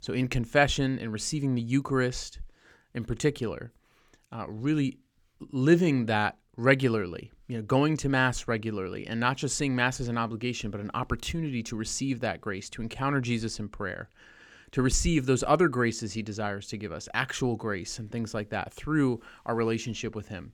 So, in confession and receiving the Eucharist, in particular, uh, really living that regularly—you know, going to mass regularly—and not just seeing mass as an obligation, but an opportunity to receive that grace, to encounter Jesus in prayer, to receive those other graces He desires to give us—actual grace and things like that—through our relationship with Him